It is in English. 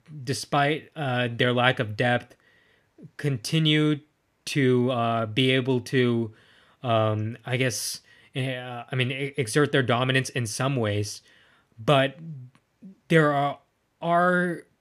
despite uh, their lack of depth, continue to uh, be able to, um, I guess, uh, I mean, exert their dominance in some ways. But there are, are